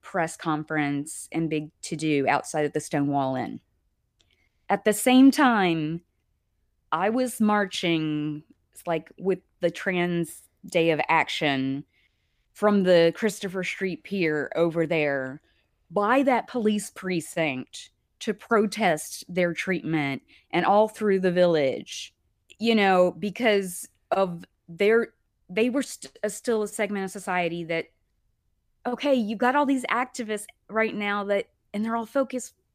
press conference and big to-do outside of the Stonewall Inn. At the same time, I was marching, it's like with the Trans Day of Action from the Christopher Street Pier over there by that police precinct. To protest their treatment and all through the village, you know, because of their, they were st- a, still a segment of society that, okay, you got all these activists right now that, and they're all